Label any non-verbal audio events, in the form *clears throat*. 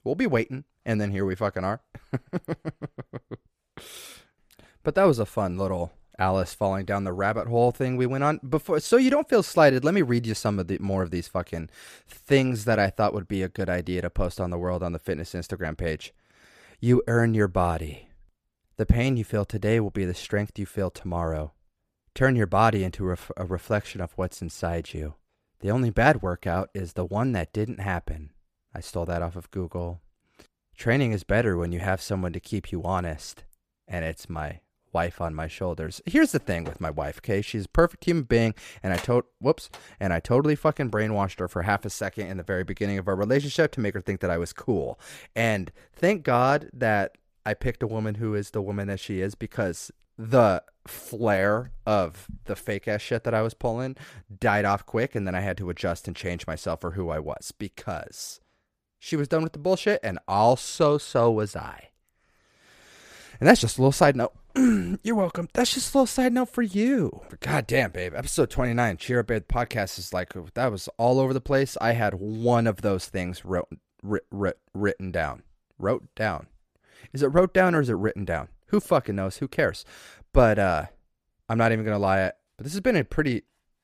we'll be waiting. And then here we fucking are. *laughs* but that was a fun little Alice falling down the rabbit hole thing we went on before. So you don't feel slighted. Let me read you some of the more of these fucking things that I thought would be a good idea to post on the world on the fitness Instagram page. You earn your body. The pain you feel today will be the strength you feel tomorrow. Turn your body into ref- a reflection of what's inside you. The only bad workout is the one that didn't happen. I stole that off of Google. Training is better when you have someone to keep you honest, and it's my wife on my shoulders. Here's the thing with my wife, okay? She's a perfect human being, and I told Whoops! And I totally fucking brainwashed her for half a second in the very beginning of our relationship to make her think that I was cool. And thank God that. I picked a woman who is the woman that she is because the flare of the fake ass shit that I was pulling died off quick. And then I had to adjust and change myself for who I was because she was done with the bullshit. And also, so was I. And that's just a little side note. *clears throat* You're welcome. That's just a little side note for you. God damn, babe. Episode 29. Cheer up, babe. Podcast is like that was all over the place. I had one of those things wrote, writ, writ, writ, written down, wrote down. Is it wrote down or is it written down? Who fucking knows? Who cares? But uh, I'm not even gonna lie. It, but this has been a pretty